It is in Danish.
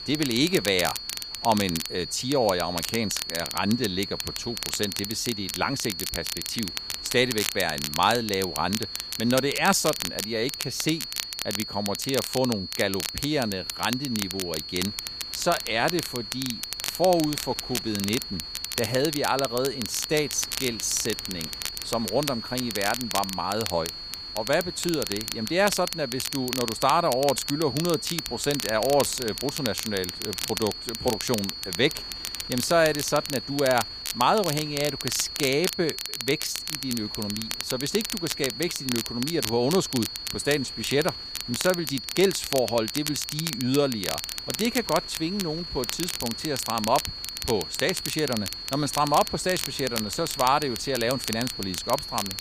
Det vil ikke være, om en 10-årig amerikansk rente ligger på 2%, det vil sætte i et langsigtet perspektiv stadigvæk være en meget lav rente. Men når det er sådan, at jeg ikke kan se, at vi kommer til at få nogle galopperende renteniveauer igen, så er det fordi, forud for covid-19, der havde vi allerede en statsgældssætning, som rundt omkring i verden var meget høj. Og hvad betyder det? Jamen det er sådan, at hvis du, når du starter året, skylder 110% af årets bruttonationalproduktion væk, jamen så er det sådan, at du er meget afhængig af, at du kan skabe vækst i din økonomi. Så hvis ikke du kan skabe vækst i din økonomi, at du har underskud på statens budgetter, jamen så vil dit gældsforhold det vil stige yderligere. Og det kan godt tvinge nogen på et tidspunkt til at stramme op, på statsbudgetterne. Når man strammer op på statsbudgetterne, så svarer det jo til at lave en finanspolitisk opstramning.